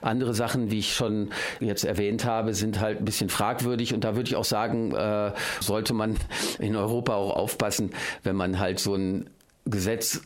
Andere Sachen, wie ich schon jetzt erwähnt habe, sind halt ein bisschen fragwürdig. Und da würde ich auch sagen, äh, sollte man in Europa auch aufpassen, wenn man halt so ein Gesetz